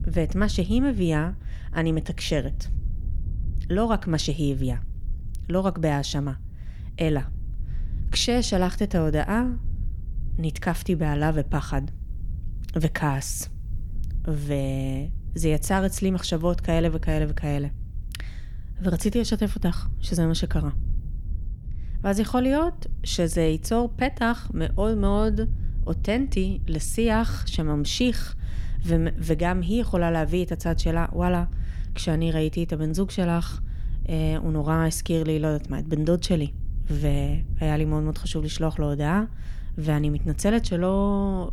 ואת מה שהיא מביאה אני מתקשרת. לא רק מה שהיא הביאה, לא רק בהאשמה, אלא כששלחת את ההודעה, נתקפתי בעלה ופחד וכעס, וזה יצר אצלי מחשבות כאלה וכאלה וכאלה. ורציתי לשתף אותך שזה מה שקרה. ואז יכול להיות שזה ייצור פתח מאוד מאוד אותנטי לשיח שממשיך, וגם היא יכולה להביא את הצד שלה, וואלה, כשאני ראיתי את הבן זוג שלך, הוא נורא הזכיר לי, לא יודעת מה, את בן דוד שלי. והיה לי מאוד מאוד חשוב לשלוח לו הודעה, ואני מתנצלת שלא